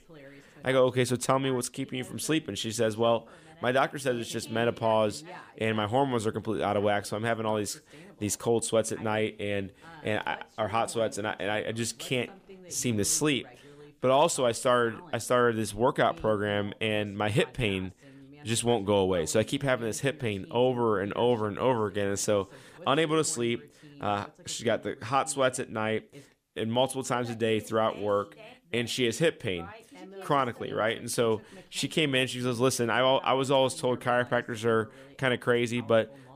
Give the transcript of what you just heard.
I go, "Okay, so tell me what's keeping you from sleeping." She says, "Well, my doctor says it's just menopause." And my hormones are completely out of whack, so I'm having all these these cold sweats at night and and I, or hot sweats, and I and I just can't seem to sleep. But also, I started I started this workout program, and my hip pain just won't go away. So I keep having this hip pain over and over and over again, and so unable to sleep. Uh, she's got the hot sweats at night and multiple times a day throughout work, and she has hip pain. Chronically, right, and so she came in. She goes, "Listen, I, I was always told chiropractors are kind of crazy, but